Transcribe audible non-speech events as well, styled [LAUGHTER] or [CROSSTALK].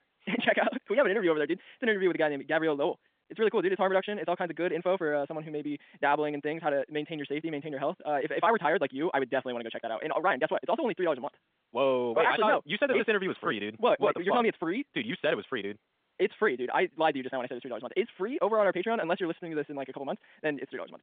and [LAUGHS] check out. We have an interview over there, dude. It's an interview with a guy named Gabriel Lowell. It's really cool, dude. It's harm reduction. It's all kinds of good info for uh, someone who may be dabbling in things, how to maintain your safety, maintain your health. Uh, if, if I were tired like you, I would definitely want to go check that out. And uh, Ryan, guess what? It's also only $3 a month. Whoa. Oh, wait, wait, actually, I thought, no. You said that no, this interview was free. free, dude. What? What, what the You're fuck? telling me it's free? Dude, you said it was free, dude. It's free, dude. I lied to you just now when I said it's $3 a month. It's free over on our Patreon unless you're listening to this in like a couple months, then it's $3 a month.